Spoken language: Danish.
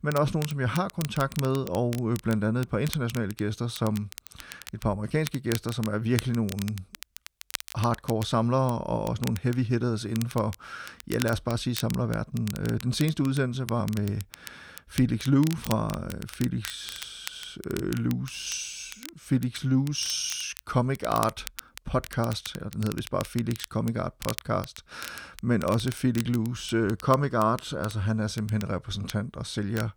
Men også nogen, som jeg har kontakt med, og øh, blandt andet et par internationale gæster, som et par amerikanske gæster, som er virkelig nogle hardcore samlere, og også nogle heavy hitters inden for, ja lad os bare sige, samlerverdenen. Øh, den seneste udsendelse var med Felix Lou fra øh, Felix øh, Lu's Comic Art podcast, ja, den hedder vist bare Felix Comic Art Podcast, men også Felix Lues øh, Comic Art, altså han er simpelthen repræsentant og sælger